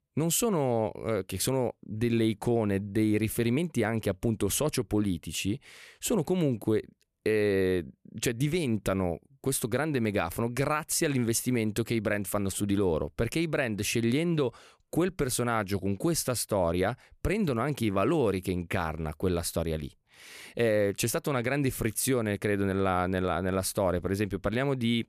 non sono, eh, che sono delle icone, dei riferimenti anche appunto sociopolitici, sono comunque... Eh, cioè, diventano questo grande megafono grazie all'investimento che i brand fanno su di loro, perché i brand, scegliendo quel personaggio con questa storia, prendono anche i valori che incarna quella storia lì. Eh, c'è stata una grande frizione, credo, nella, nella, nella storia. Per esempio, parliamo di.